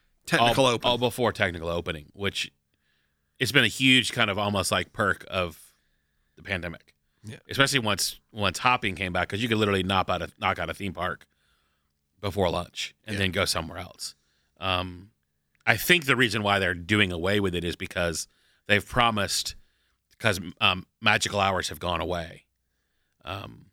technical all, open. all before technical opening. Which it's been a huge kind of almost like perk of the pandemic, yeah. especially once once hopping came back because you could literally knock out a knock out a theme park before lunch and yeah. then go somewhere else. Um, I think the reason why they're doing away with it is because they've promised. Because um, magical hours have gone away, um,